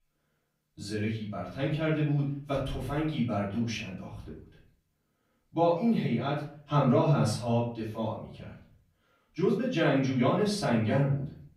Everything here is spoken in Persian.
زرهی برتن کرده بود و تفنگی بر دوش انداخته بود با این هیئت همراه اصحاب دفاع می کرد جز به جنگجویان سنگر بود